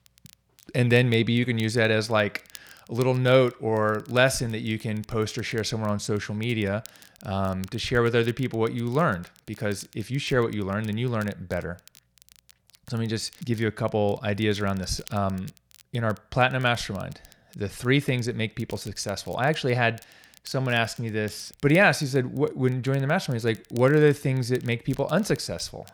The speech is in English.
and then maybe you can use that as like a little note or lesson that you can post or share somewhere on social media. Um, to share with other people what you learned, because if you share what you learned, then you learn it better. So let me just give you a couple ideas around this um, in our Platinum Mastermind. The three things that make people successful. I actually had someone ask me this, but he asked. He said, what, "When joining the mastermind, he's like, what are the things that make people unsuccessful?"